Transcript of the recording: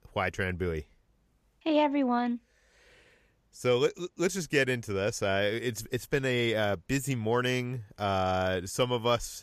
why Tran Bowie. Hey, everyone. So let's just get into this. Uh, it's it's been a uh, busy morning. Uh, some of us